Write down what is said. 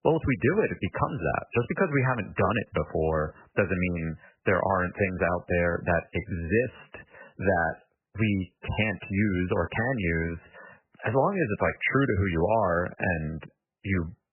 well, if we do it, it becomes that. Just because we haven't done it before doesn't mean there aren't things out there that exist that. We can't use or can use, as long as it's like true to who you are, and you